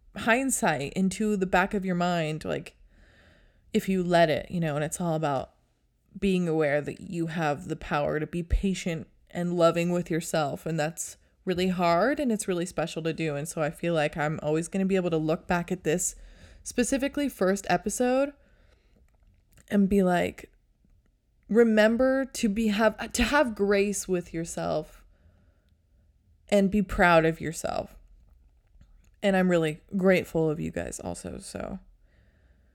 hindsight into the back of your mind like if you let it you know and it's all about being aware that you have the power to be patient and loving with yourself and that's really hard and it's really special to do and so i feel like i'm always going to be able to look back at this specifically first episode and be like remember to be have to have grace with yourself and be proud of yourself and I'm really grateful of you guys also. So